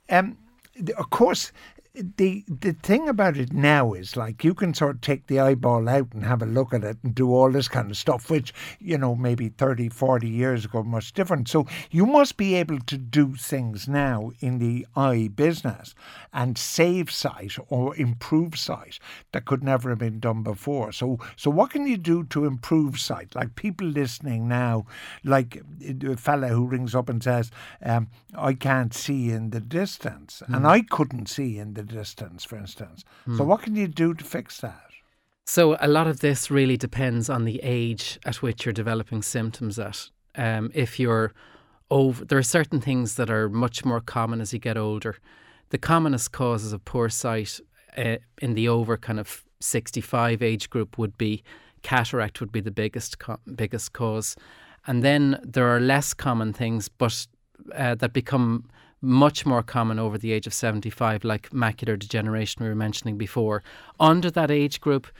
the, of course. The The thing about it now is like you can sort of take the eyeball out and have a look at it and do all this kind of stuff, which you know, maybe 30, 40 years ago, was much different. So, you must be able to do things now in the eye business and save sight or improve sight that could never have been done before. So, so what can you do to improve sight? Like people listening now, like the fella who rings up and says, um, I can't see in the distance, mm. and I couldn't see in the Distance, for instance. Mm. So, what can you do to fix that? So, a lot of this really depends on the age at which you're developing symptoms at. Um, if you're over, there are certain things that are much more common as you get older. The commonest causes of poor sight uh, in the over kind of sixty-five age group would be cataract would be the biggest co- biggest cause, and then there are less common things, but uh, that become. Much more common over the age of 75, like macular degeneration, we were mentioning before. Under that age group,